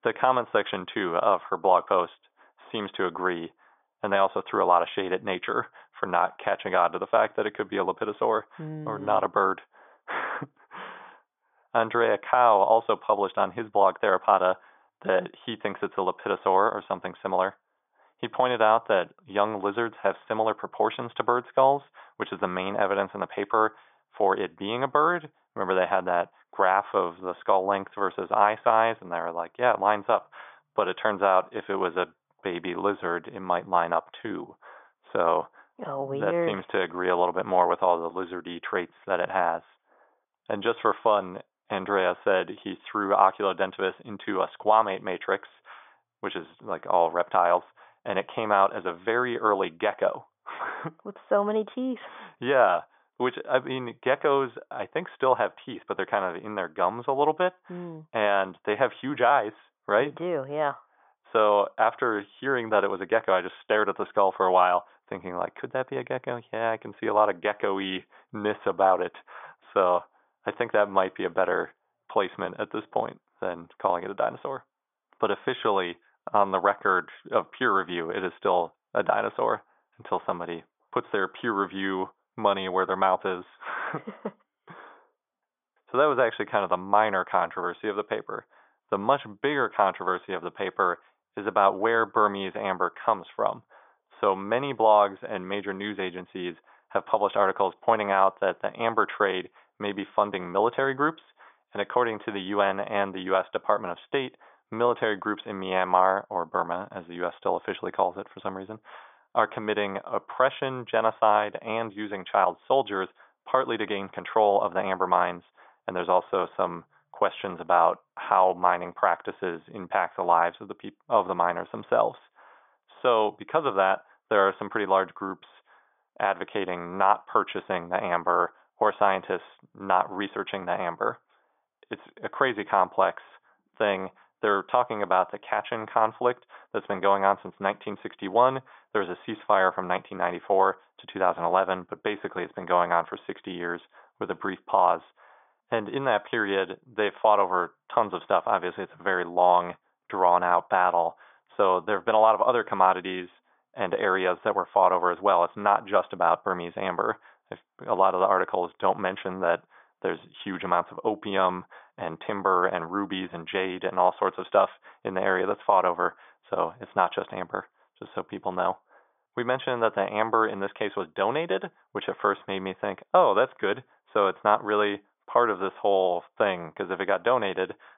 the comment section too of her blog post seems to agree and they also threw a lot of shade at nature for not catching on to the fact that it could be a lepidosaur mm. or not a bird Andrea Kao also published on his blog, Theropoda, that he thinks it's a lepidosaur or something similar. He pointed out that young lizards have similar proportions to bird skulls, which is the main evidence in the paper for it being a bird. Remember, they had that graph of the skull length versus eye size, and they were like, yeah, it lines up. But it turns out if it was a baby lizard, it might line up too. So oh, weird. that seems to agree a little bit more with all the lizardy traits that it has. And just for fun, Andrea said he threw oculodentivus into a squamate matrix, which is like all reptiles, and it came out as a very early gecko. With so many teeth. Yeah. Which, I mean, geckos, I think, still have teeth, but they're kind of in their gums a little bit. Mm. And they have huge eyes, right? They do, yeah. So after hearing that it was a gecko, I just stared at the skull for a while, thinking like, could that be a gecko? Yeah, I can see a lot of gecko ness about it. So... I think that might be a better placement at this point than calling it a dinosaur. But officially, on the record of peer review, it is still a dinosaur until somebody puts their peer review money where their mouth is. so, that was actually kind of the minor controversy of the paper. The much bigger controversy of the paper is about where Burmese amber comes from. So many blogs and major news agencies have published articles pointing out that the amber trade may be funding military groups. And according to the UN and the US Department of State, military groups in Myanmar, or Burma, as the US still officially calls it for some reason, are committing oppression, genocide, and using child soldiers partly to gain control of the amber mines. And there's also some questions about how mining practices impact the lives of the people of the miners themselves so because of that there are some pretty large groups advocating not purchasing the amber or scientists not researching the amber it's a crazy complex thing they're talking about the kachin conflict that's been going on since 1961 there was a ceasefire from 1994 to 2011 but basically it's been going on for 60 years with a brief pause and in that period they've fought over tons of stuff obviously it's a very long drawn out battle so, there have been a lot of other commodities and areas that were fought over as well. It's not just about Burmese amber. A lot of the articles don't mention that there's huge amounts of opium and timber and rubies and jade and all sorts of stuff in the area that's fought over. So, it's not just amber, just so people know. We mentioned that the amber in this case was donated, which at first made me think, oh, that's good. So, it's not really part of this whole thing because if it got donated,